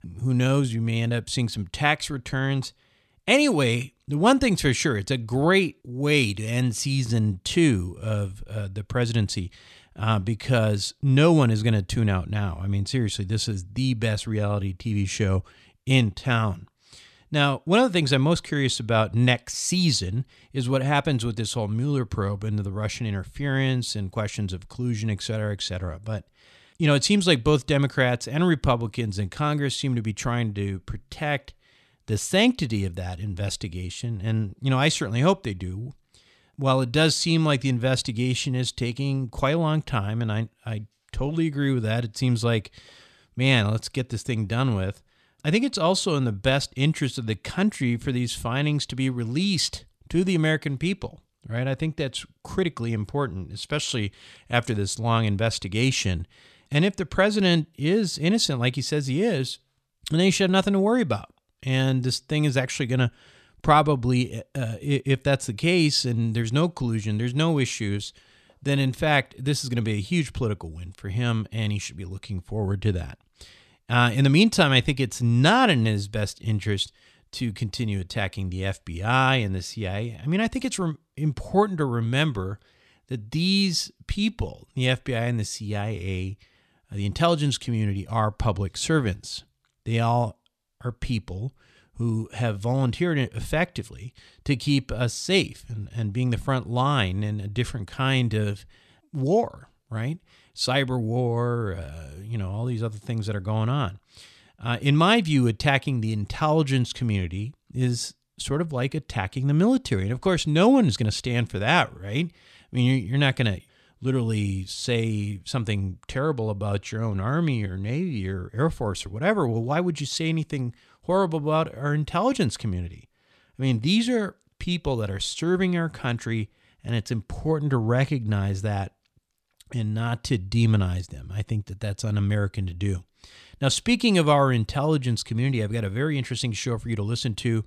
Who knows? You may end up seeing some tax returns. Anyway, the one thing's for sure it's a great way to end season two of uh, the presidency. Uh, because no one is going to tune out now. I mean, seriously, this is the best reality TV show in town. Now, one of the things I'm most curious about next season is what happens with this whole Mueller probe into the Russian interference and questions of collusion, et cetera, et cetera. But, you know, it seems like both Democrats and Republicans in Congress seem to be trying to protect the sanctity of that investigation. And, you know, I certainly hope they do. While it does seem like the investigation is taking quite a long time, and I, I totally agree with that, it seems like, man, let's get this thing done with. I think it's also in the best interest of the country for these findings to be released to the American people, right? I think that's critically important, especially after this long investigation. And if the president is innocent, like he says he is, then they should have nothing to worry about. And this thing is actually going to. Probably, uh, if that's the case and there's no collusion, there's no issues, then in fact, this is going to be a huge political win for him, and he should be looking forward to that. Uh, in the meantime, I think it's not in his best interest to continue attacking the FBI and the CIA. I mean, I think it's re- important to remember that these people, the FBI and the CIA, uh, the intelligence community, are public servants, they all are people. Who have volunteered effectively to keep us safe and, and being the front line in a different kind of war, right? Cyber war, uh, you know, all these other things that are going on. Uh, in my view, attacking the intelligence community is sort of like attacking the military. And of course, no one is going to stand for that, right? I mean, you're not going to literally say something terrible about your own army or navy or air force or whatever well why would you say anything horrible about our intelligence community I mean these are people that are serving our country and it's important to recognize that and not to demonize them I think that that's un-American to do Now speaking of our intelligence community I've got a very interesting show for you to listen to